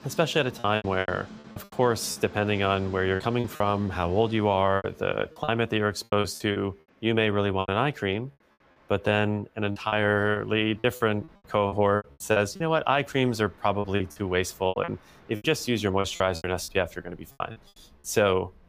especially at a time where, of course, depending on where you're coming from, how old you are, the climate that you're exposed to, you may really want an eye cream. But then an entirely different cohort says, you know what? Eye creams are probably too wasteful. And if you just use your moisturizer and SPF, you're going to be fine. So